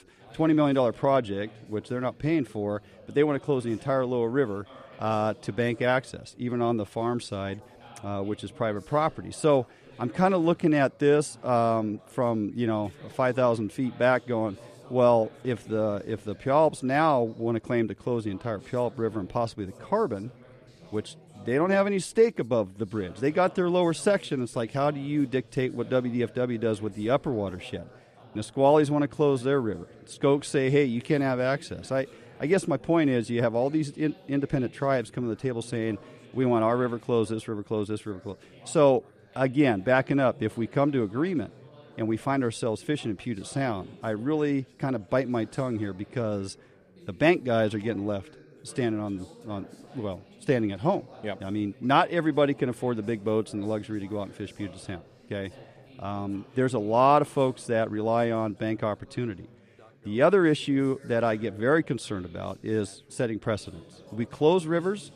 Twenty million dollar project, which they're not paying for, but they want to close the entire lower river uh, to bank access, even on the farm side, uh, which is private property. So I'm kind of looking at this um, from you know five thousand feet back, going. Well, if the, if the Puyallup's now want to claim to close the entire Puyallup River and possibly the carbon, which they don't have any stake above the bridge, they got their lower section. It's like, how do you dictate what WDFW does with the upper watershed? Nisqually's want to close their river. Skokes say, hey, you can't have access. I, I guess my point is you have all these in, independent tribes coming to the table saying, we want our river closed, this river closed, this river closed. So, again, backing up, if we come to agreement, and we find ourselves fishing in Puget Sound, I really kind of bite my tongue here because the bank guys are getting left standing on, on well, standing at home. Yep. I mean, not everybody can afford the big boats and the luxury to go out and fish Puget Sound, okay? Um, there's a lot of folks that rely on bank opportunity. The other issue that I get very concerned about is setting precedents. We close rivers.